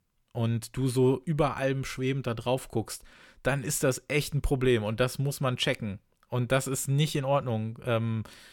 und du so über allem schwebend da drauf guckst, dann ist das echt ein Problem und das muss man checken. Und das ist nicht in Ordnung. Ähm